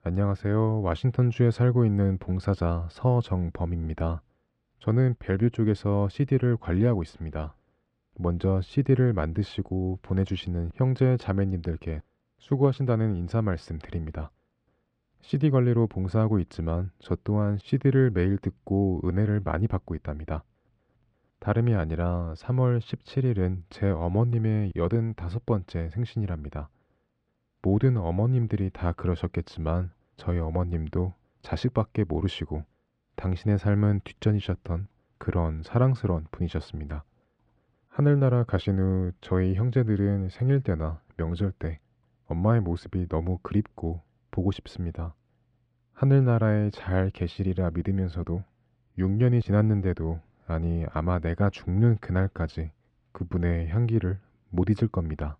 안녕하세요. 와싱턴주에 살고 있는 봉사자 서정범입니다. 저는 벨뷰 쪽에서 CD를 관리하고 있습니다. 먼저 CD를 만드시고 보내주시는 형제 자매님들께 수고하신다는 인사 말씀 드립니다. CD 관리로 봉사하고 있지만 저 또한 CD를 매일 듣고 은혜를 많이 받고 있답니다. 다름이 아니라 3월 17일은 제 어머님의 85번째 생신이랍니다. 모든 어머님들이 다 그러셨겠지만 저희 어머님도 자식밖에 모르시고 당신의 삶은 뒷전이셨던 그런 사랑스러운 분이셨습니다. 하늘나라 가신 후 저희 형제들은 생일 때나 명절 때 엄마의 모습이 너무 그립고 보고 싶습니다. 하늘나라에 잘 계시리라 믿으면서도 6년이 지났는데도 아니 아마 내가 죽는 그날까지 그분의 향기를 못 잊을 겁니다.